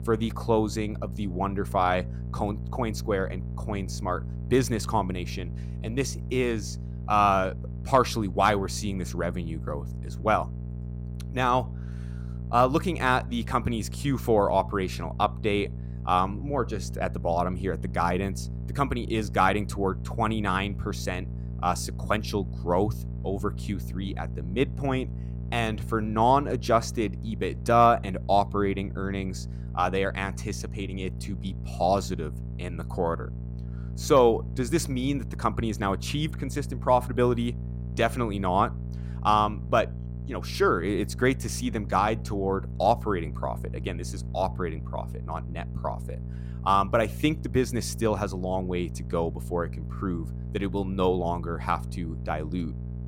for the closing of the WonderFi, Coin, CoinSquare, and CoinSmart business combination. And this is uh, partially why we're seeing this revenue growth as well. Now, uh, looking at the company's Q4 operational update. Um, more just at the bottom here at the guidance. The company is guiding toward 29% uh, sequential growth over Q3 at the midpoint. And for non adjusted EBITDA and operating earnings, uh, they are anticipating it to be positive in the quarter. So, does this mean that the company has now achieved consistent profitability? Definitely not. Um, but you know, sure, it's great to see them guide toward operating profit. Again, this is operating profit, not net profit. Um, but I think the business still has a long way to go before it can prove that it will no longer have to dilute